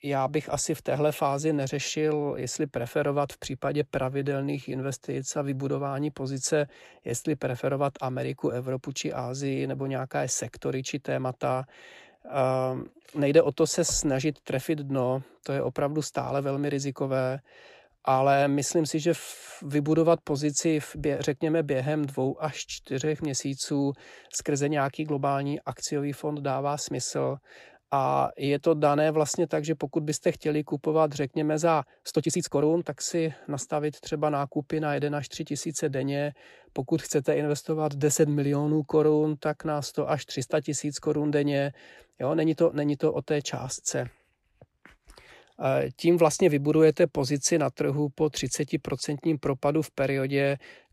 já bych asi v téhle fázi neřešil, jestli preferovat v případě pravidelných investic a vybudování pozice, jestli preferovat Ameriku, Evropu či Ázii, nebo nějaké sektory či témata. Ehm, nejde o to se snažit trefit dno, to je opravdu stále velmi rizikové, ale myslím si, že v vybudovat pozici, v bě- řekněme, během dvou až čtyřech měsíců, skrze nějaký globální akciový fond dává smysl. A je to dané vlastně tak, že pokud byste chtěli kupovat, řekněme, za 100 tisíc korun, tak si nastavit třeba nákupy na 1 až 3 tisíce denně. Pokud chcete investovat 10 milionů korun, tak na 100 až 300 tisíc korun denně. Jo, není, to, není to o té částce. Tím vlastně vybudujete pozici na trhu po 30% propadu v periodě,